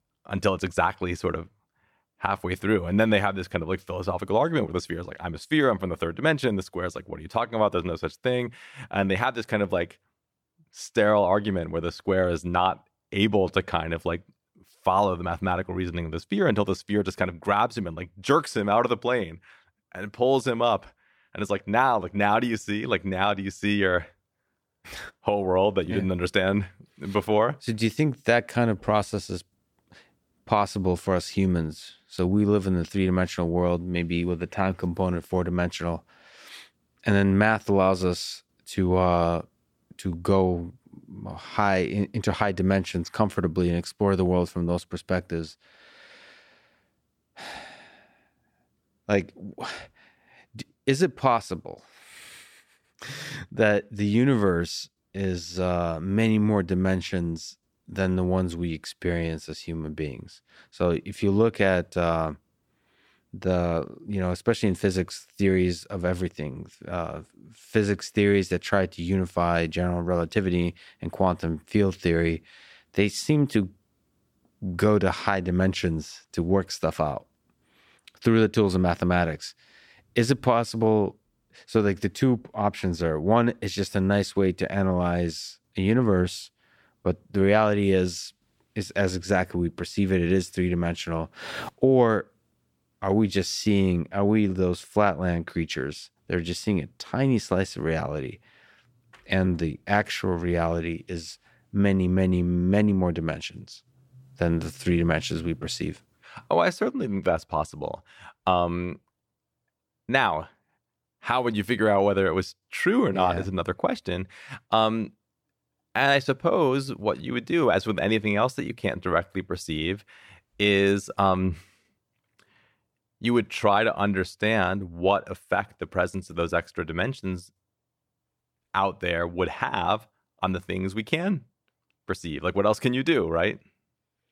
until it's exactly sort of halfway through and then they have this kind of like philosophical argument where the sphere is like i'm a sphere i'm from the third dimension the square is like what are you talking about there's no such thing and they have this kind of like sterile argument where the square is not able to kind of like follow the mathematical reasoning of the sphere until the sphere just kind of grabs him and like jerks him out of the plane and pulls him up and it's like now like now do you see like now do you see your whole world that you yeah. didn't understand before so do you think that kind of process is possible for us humans so we live in the three-dimensional world maybe with a time component four-dimensional and then math allows us to uh to go high in, into high dimensions comfortably and explore the world from those perspectives like is it possible that the universe is uh, many more dimensions than the ones we experience as human beings? So, if you look at uh, the, you know, especially in physics theories of everything, uh, physics theories that try to unify general relativity and quantum field theory, they seem to go to high dimensions to work stuff out through the tools of mathematics. Is it possible, so like the two options are one is just a nice way to analyze a universe, but the reality is is as exactly we perceive it it is three dimensional, or are we just seeing are we those flatland creatures they're just seeing a tiny slice of reality, and the actual reality is many many many more dimensions than the three dimensions we perceive? Oh, I certainly think that's possible um, now, how would you figure out whether it was true or not yeah. is another question. Um, and I suppose what you would do, as with anything else that you can't directly perceive, is um, you would try to understand what effect the presence of those extra dimensions out there would have on the things we can perceive. Like, what else can you do, right?